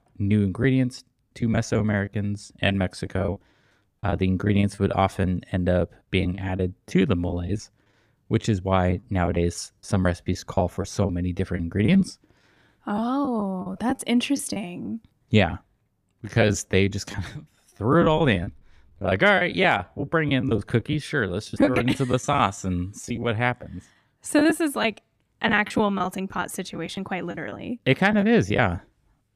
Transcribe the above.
new ingredients to Mesoamericans and Mexico, uh, the ingredients would often end up being added to the moles, which is why nowadays some recipes call for so many different ingredients. Oh, that's interesting. Yeah, because they just kind of threw it all in. They're like, all right, yeah, we'll bring in those cookies. Sure, let's just throw okay. it into the sauce and see what happens. So this is like an actual melting pot situation quite literally it kind of is yeah